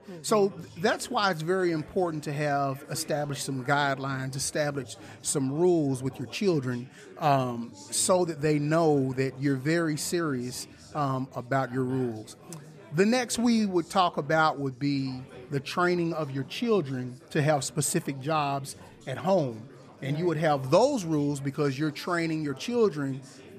So th- that's why it's very important to have established some guidelines, established some rules with your children um, so that they know that you're very serious um, about your rules. Mm-hmm. The next we would talk about would be the training of your children to have specific jobs at home. And mm-hmm. you would have those rules because you're training your children,